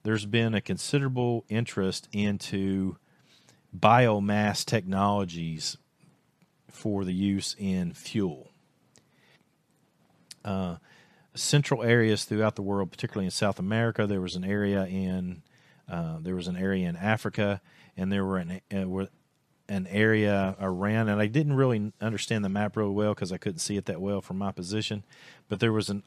there's been a considerable interest into biomass technologies for the use in fuel. Uh, central areas throughout the world, particularly in South America, there was an area in uh, there was an area in Africa, and there were. An, uh, were an area around and I didn't really understand the map real well because I couldn't see it that well from my position. But there was an